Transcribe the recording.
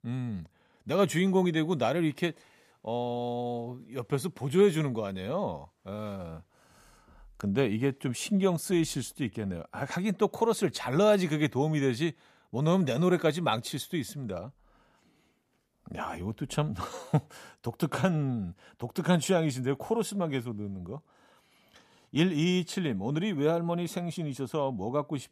내가 주인공이 되고, 나를 이렇게, 어, 옆에서 보조해 주는 거 아니에요? 에. 근데 이게 좀 신경 쓰이실 수도 있겠네요. 아, 하긴 또 코러스를 잘 넣어야지 그게 도움이 되지. 뭐 넣으면 내 노래까지 망칠 수도 있습니다. 야, 이것도 참 독특한, 독특한 취향이신데 코러스만 계속 넣는 거. 1227님, 오늘이 외할머니 생신이셔서 뭐 갖고